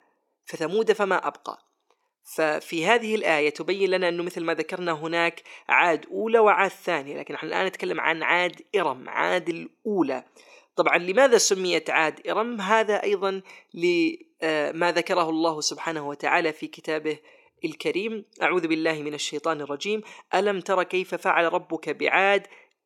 فثمود فما أبقى ففي هذه الآية تبين لنا أنه مثل ما ذكرنا هناك عاد أولى وعاد ثانية لكن نحن الآن نتكلم عن عاد إرم عاد الأولى طبعا لماذا سميت عاد ارم؟ هذا ايضا لما ذكره الله سبحانه وتعالى في كتابه الكريم، أعوذ بالله من الشيطان الرجيم، ألم تر كيف فعل ربك بعاد